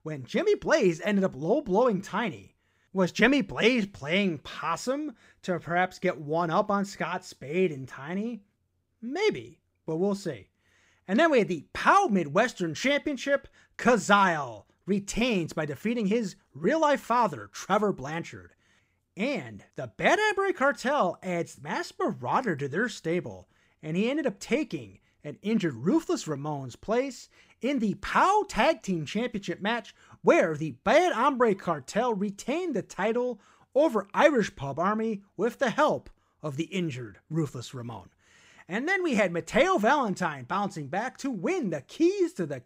when Jimmy Blaze ended up low blowing Tiny. Was Jimmy Blaze playing possum to perhaps get one up on Scott Spade and Tiny? Maybe, but we'll see. And then we had the POW Midwestern Championship. Kazile retains by defeating his real life father, Trevor Blanchard. And the Bad Abbey Cartel adds Mass Marauder to their stable. And he ended up taking an injured Ruthless Ramon's place in the POW Tag Team Championship match where the Bad Hombre Cartel retained the title over Irish Pub Army with the help of the injured Ruthless Ramon. And then we had Mateo Valentine bouncing back to win the Keys to the